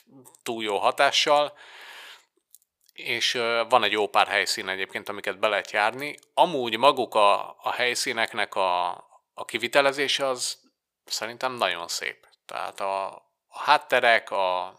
túl jó hatással és van egy jó pár helyszín egyébként, amiket be lehet járni. Amúgy maguk a, a helyszíneknek a, a kivitelezés az szerintem nagyon szép. Tehát a, a hátterek, a,